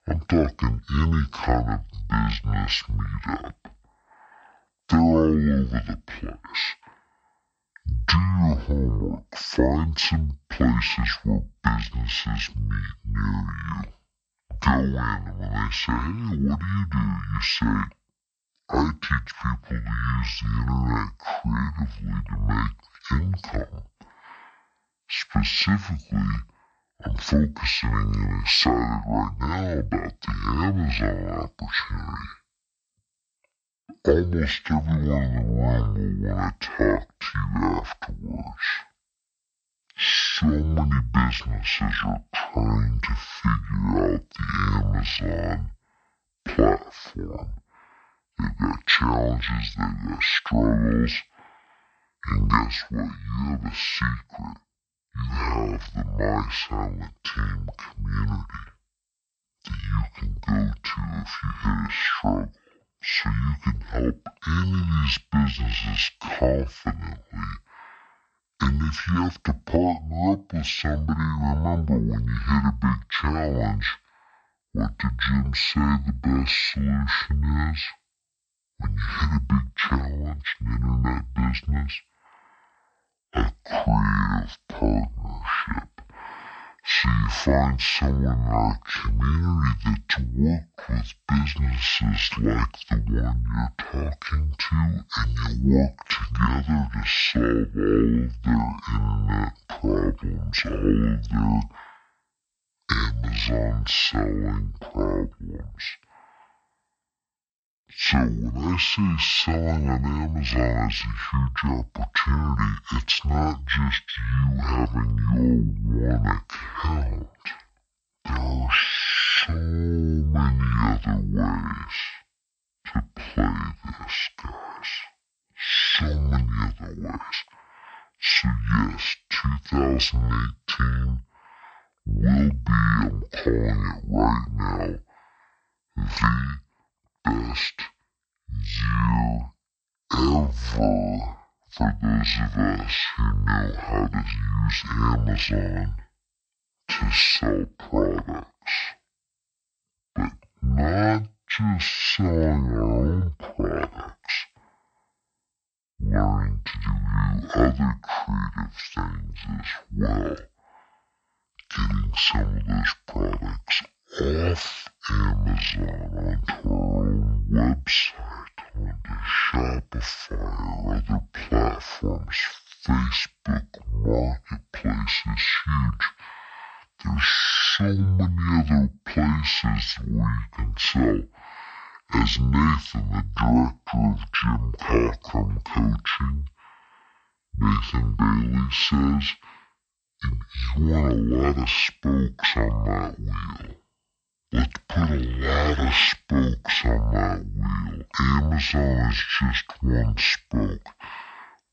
I'm talking any kind of business meetup. They're all over the place. Do your homework. Find some places where businesses meet near you. Go in, and when they say, hey, what do you do? You say, I teach people to use the internet creatively to make income. Specifically, I'm focusing and excited right now about the Amazon opportunity. Almost everyone in the room will want to talk to you afterwards. So many businesses are trying to figure out the Amazon platform. They've got challenges, they've got struggles. And guess what? You have a secret. You have the My Silent Team community that you can go to if you hit a struggle. So you can help any of these businesses confidently. And if you have to partner up with somebody, remember when you hit a big challenge, what did Jim say the best solution is? When you hit a big challenge, an internet business, a creative partnership. So, you find someone in our community that's worked with businesses like the one you're talking to, and you work together to solve all of their internet problems, all of their Amazon selling problems. So, when I say selling on Amazon is a huge opportunity, it's not just you having your one account. There are so many other ways to play this, guys. So, many other ways. So, yes, 2018 will be, I'm calling it right now, the best year. Ever for those of us who know how to use Amazon to sell products, but not just selling our own products, learning to do other creative things as well. Getting some of those products off Amazon onto our own website, onto Shopify or other platforms, Facebook Marketplace is huge. There's so many other places where you can sell. As Nathan, the director of Jim Cochran Coaching, Nathan Bailey says, you want a lot of spokes on that wheel. Let's put a lot of spokes on that wheel. Amazon is just one spoke.